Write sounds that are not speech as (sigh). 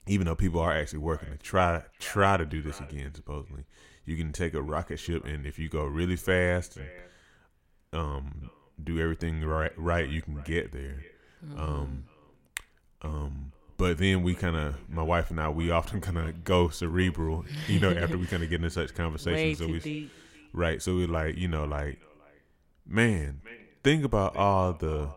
even though people are actually working to try try to do this again, supposedly. You can take a rocket ship and if you go really fast and um do everything right right, you can get there. Mm-hmm. Um um but then we kind of my wife and I we often kind of go cerebral you know (laughs) after we kind of get into such conversations Way so too we deep. right so we're like you know like man think about all the